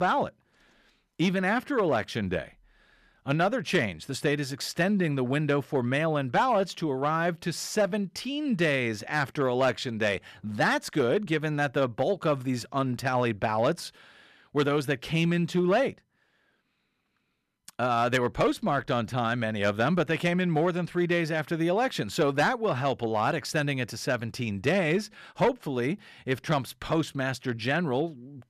ballot. Even after election day, Another change. The state is extending the window for mail in ballots to arrive to 17 days after Election Day. That's good, given that the bulk of these untallied ballots were those that came in too late. Uh, they were postmarked on time, many of them, but they came in more than three days after the election. So that will help a lot, extending it to 17 days. Hopefully, if Trump's postmaster general